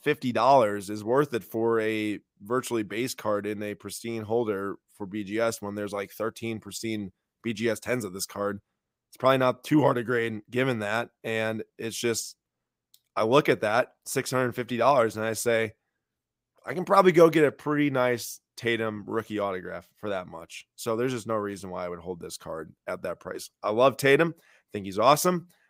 is worth it for a virtually base card in a pristine holder for BGS when there's like 13 pristine BGS 10s of this card. It's probably not too hard to grade given that. And it's just I look at that $650 and I say. I can probably go get a pretty nice Tatum rookie autograph for that much. So there's just no reason why I would hold this card at that price. I love Tatum. I think he's awesome.